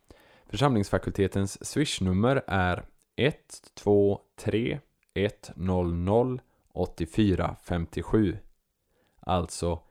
Församlingsfakultetens Swish-nummer är 123 100 8457 Alltså